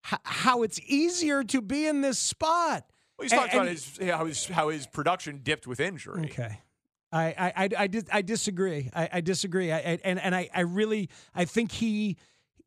how it's easier to be in this spot. Well, he's and, talked about and, his, how his how his production dipped with injury. Okay, I I I disagree. I disagree. I, I, disagree. I, I and, and I, I really I think he